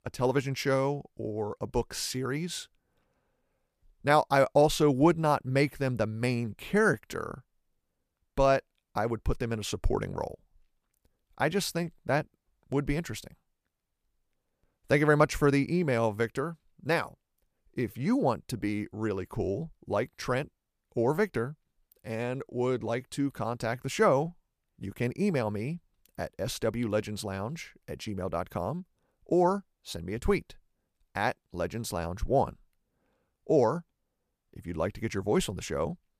A television show or a book series. Now, I also would not make them the main character, but I would put them in a supporting role. I just think that would be interesting. Thank you very much for the email, Victor. Now, if you want to be really cool, like Trent or Victor, and would like to contact the show, you can email me at swlegendslounge at gmail.com or send me a tweet at legends lounge 1 or if you'd like to get your voice on the show